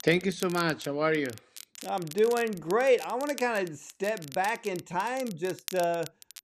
Thank you so much. How are you? I'm doing great. I want to kind of step back in time just uh,